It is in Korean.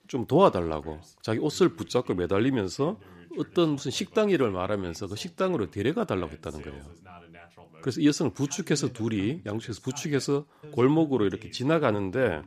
좀 도와달라고 자기 옷을 붙잡고 매달리면서 어떤 무슨 식당 일을 말하면서 그 식당으로 데려가 달라고 했다는 거예요. 그래서 이 여성을 부축해서 둘이 양쪽에서 부축해서 골목으로 이렇게 지나가는데